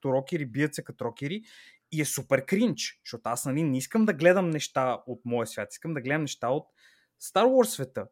рокери, бият се като рокери. И е супер кринч, защото аз нали, не искам да гледам неща от моя свят, искам да гледам неща от Star Wars света.